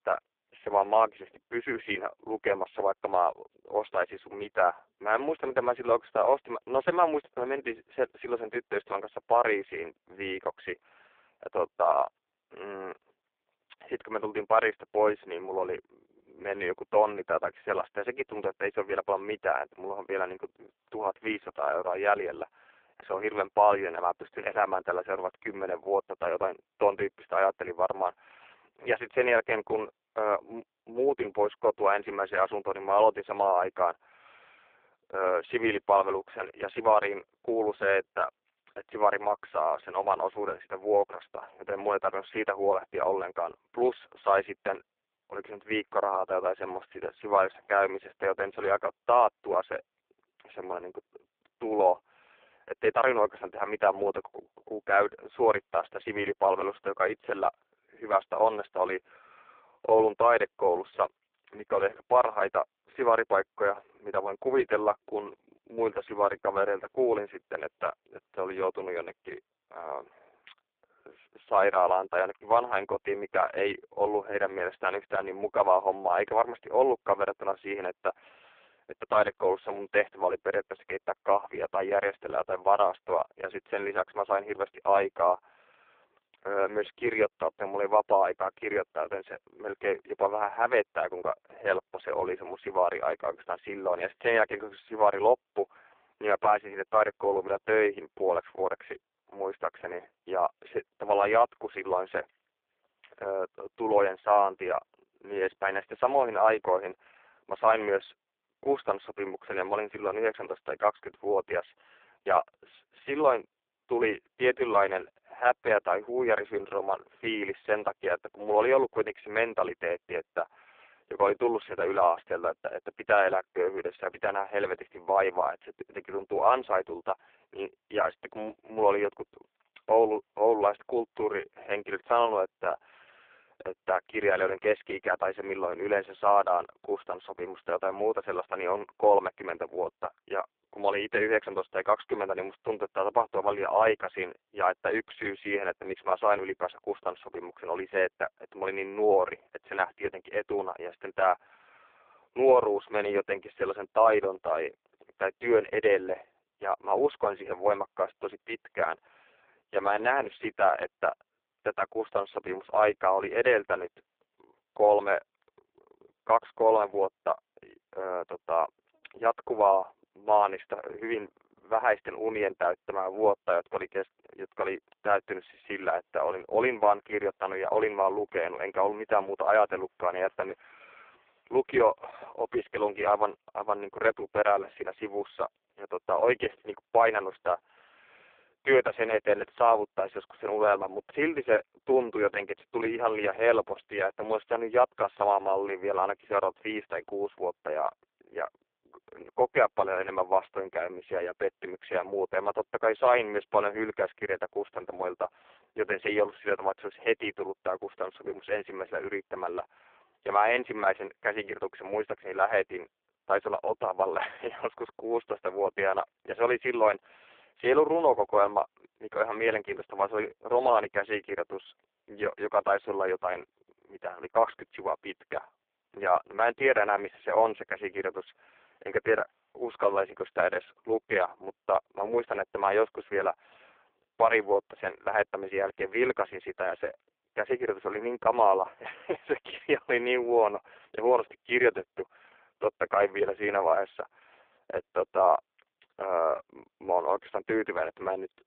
se vaan maagisesti pysyy siinä lukemassa, vaikka mä ostaisin sun mitä. Mä en muista, mitä mä silloin oikeastaan ostin. No se mä muistan, että mä mentiin silloin tyttöystävän kanssa Pariisiin viikoksi. Ja tota, Mm. sitten kun me tultiin parista pois, niin mulla oli mennyt joku tonni tai jotakin sellaista. Ja sekin tuntui, että ei se ole vielä paljon mitään. Että mulla on vielä niin kuin 1500 euroa jäljellä. Ja se on hirveän paljon ja mä pystyn elämään tällä seuraavat kymmenen vuotta tai jotain ton tyyppistä ajattelin varmaan. Ja sitten sen jälkeen, kun ö, muutin pois kotua ensimmäiseen asuntoon, niin mä aloitin samaan aikaan ö, siviilipalveluksen. Ja Sivariin kuuluu se, että että sivari maksaa sen oman osuuden sitä vuokrasta, joten mulla ei tarvinnut siitä huolehtia ollenkaan. Plus sai sitten, oliko se nyt viikkorahaa tai jotain semmoista siitä sivarissa käymisestä, joten se oli aika taattua se semmoinen niinku tulo, että ei tarvinnut oikeastaan tehdä mitään muuta kuin suorittaa sitä siviilipalvelusta, joka itsellä hyvästä onnesta oli Oulun taidekoulussa, mikä oli ehkä parhaita, sivaripaikkoja, mitä voin kuvitella, kun muilta sivarikavereilta kuulin sitten, että, että, se oli joutunut jonnekin ä, sairaalaan tai jonnekin vanhain kotiin, mikä ei ollut heidän mielestään yhtään niin mukavaa hommaa, eikä varmasti ollut kaverattuna siihen, että, että taidekoulussa mun tehtävä oli periaatteessa keittää kahvia tai järjestellä jotain varastoa, ja sitten sen lisäksi mä sain hirveästi aikaa, myös kirjoittaa, että mulla oli vapaa-aikaa kirjoittaa, joten se melkein jopa vähän hävettää, kuinka helppo se oli se mun sivaari-aika oikeastaan silloin. Ja sitten sen jälkeen kun se sivaari loppui, niin mä pääsin sinne taidekouluun vielä töihin puoleksi vuodeksi muistaakseni. Ja se tavallaan jatkui silloin se tulojen saanti ja niin edespäin. Ja sitten samoihin aikoihin mä sain myös kustannussopimuksen ja mä olin silloin 19 tai 20-vuotias ja silloin tuli tietynlainen häpeä tai huijarisyndrooman fiilis sen takia, että kun mulla oli ollut kuitenkin se mentaliteetti, että, joka oli tullut sieltä yläasteelta, että, että pitää elää köyhyydessä ja pitää nähdä helvetisti vaivaa, että se jotenkin tuntuu ansaitulta. Ja sitten kun mulla oli jotkut oululaiset kulttuurihenkilöt sanonut, että, että kirjailijoiden keski-ikä tai se milloin yleensä saadaan kustannussopimusta tai jotain muuta sellaista, niin on 30 vuotta ja kun mä olin itse 19 tai 20, niin musta tuntui, että tämä tapahtui liian aikaisin. Ja että yksi syy siihen, että miksi mä sain ylipäänsä kustannussopimuksen, oli se, että, että mä olin niin nuori, että se nähtiin jotenkin etuna. Ja sitten tämä nuoruus meni jotenkin sellaisen taidon tai, tai työn edelle. Ja mä uskoin siihen voimakkaasti tosi pitkään. Ja mä en nähnyt sitä, että tätä kustannussopimusaikaa oli edeltänyt kaksi-kolme kaksi, kolme vuotta ö, tota, jatkuvaa maanista hyvin vähäisten unien täyttämää vuotta, jotka oli, kesk- jotka oli, täyttynyt siis sillä, että olin, olin vaan kirjoittanut ja olin vaan lukenut, enkä ollut mitään muuta ajatellutkaan ja jättänyt lukio-opiskelunkin aivan, aivan niin perälle siinä sivussa ja tota, oikeasti niinku painannut sitä työtä sen eteen, että saavuttaisi joskus sen unelman, mutta silti se tuntui jotenkin, että se tuli ihan liian helposti ja että mun olisi pitänyt jatkaa samaa mallia vielä ainakin seuraavat viisi tai kuusi vuotta ja, ja kokea paljon enemmän vastoinkäymisiä ja pettymyksiä ja muuta. Ja mä totta kai sain myös paljon hylkäyskirjeitä kustantamoilta, joten se ei ollut sillä tavalla, että se olisi heti tullut tämä kustannussopimus ensimmäisellä yrittämällä. Ja mä ensimmäisen käsikirjoituksen muistakseni lähetin, tai olla Otavalle, joskus 16-vuotiaana. Ja se oli silloin, se ei ollut runokokoelma, mikä on ihan mielenkiintoista, vaan se oli romaanikäsikirjoitus, joka taisi olla jotain, mitä oli 20 sivua pitkä, ja mä en tiedä enää, missä se on, se käsikirjoitus. Enkä tiedä, uskaltaisinko sitä edes lukea, mutta mä muistan, että mä joskus vielä pari vuotta sen lähettämisen jälkeen vilkasin sitä ja se käsikirjoitus oli niin kamala. Ja se kirja oli niin huono ja huonosti kirjoitettu totta kai vielä siinä vaiheessa, että tota, mä oon oikeastaan tyytyväinen, että mä en nyt